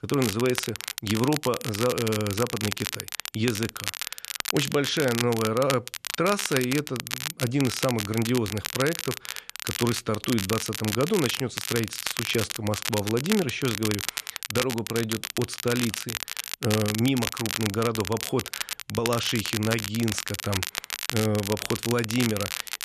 называется Европа-Западный Китай, ЕЗК. Очень большая новая трасса, и это один из самых грандиозных проектов, Который стартует в 2020 году, начнется строительство с участка Москва Владимира. Еще раз говорю, дорога пройдет от столицы мимо крупных городов, в обход Балашихи, Ногинска, там, в обход Владимира,